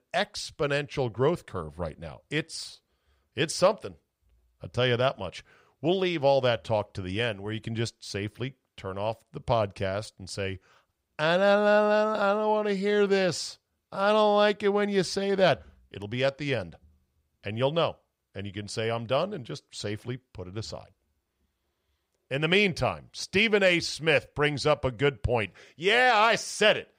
exponential growth curve right now it's it's something i'll tell you that much we'll leave all that talk to the end where you can just safely turn off the podcast and say i don't want to hear this i don't like it when you say that it'll be at the end and you'll know and you can say i'm done and just safely put it aside. in the meantime stephen a smith brings up a good point yeah i said it.